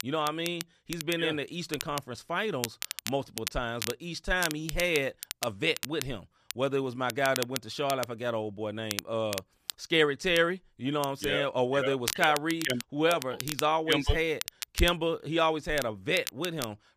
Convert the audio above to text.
you know what I mean? He's been yeah. in the Eastern Conference Finals multiple times, but each time he had a vet with him. Whether it was my guy that went to Charlotte, I forgot an old boy name, uh Scary Terry, you know what I'm saying? Yeah. Or whether yeah. it was Kyrie, yeah. Yeah. whoever, he's always Kimber. had Kimber, he always had a vet with him.